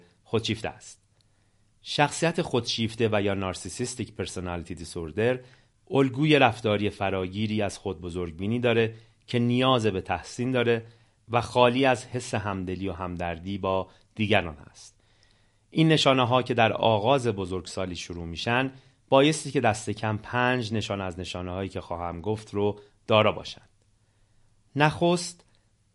خودشیفته است شخصیت خودشیفته و یا نارسیسیستیک پرسنالیتی دیسوردر الگوی رفتاری فراگیری از خود بزرگبینی داره که نیاز به تحسین داره و خالی از حس همدلی و همدردی با دیگران هست این نشانه ها که در آغاز بزرگسالی شروع میشن بایستی که دست کم پنج نشان از نشانه هایی که خواهم گفت رو دارا باشند. نخست